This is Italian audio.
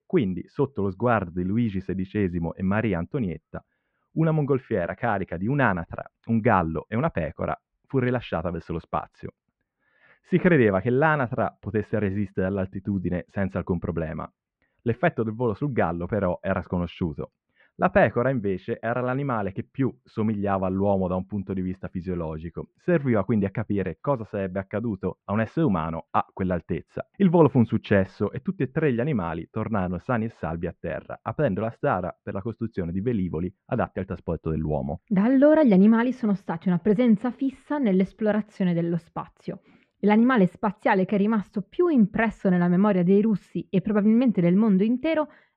quindi, sotto lo sguardo di Luigi XVI e Maria Antonietta, una mongolfiera carica di un'anatra, un gallo e una pecora fu rilasciata verso lo spazio. Si credeva che l'anatra potesse resistere all'altitudine senza alcun problema. L'effetto del volo sul gallo però era sconosciuto. La pecora invece era l'animale che più somigliava all'uomo da un punto di vista fisiologico, serviva quindi a capire cosa sarebbe accaduto a un essere umano a quell'altezza. Il volo fu un successo e tutti e tre gli animali tornarono sani e salvi a terra, aprendo la strada per la costruzione di velivoli adatti al trasporto dell'uomo. Da allora gli animali sono stati una presenza fissa nell'esplorazione dello spazio. L'animale spaziale che è rimasto più impresso nella memoria dei russi e probabilmente del mondo intero